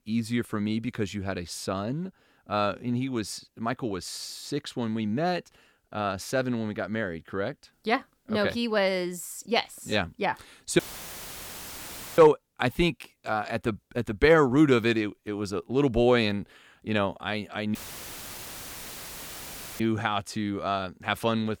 easier for me because you had a son uh, and he was michael was six when we met uh, seven when we got married correct yeah okay. no he was yes yeah yeah so i think uh, at the at the bare root of it, it it was a little boy and you know i, I knew how to uh, have fun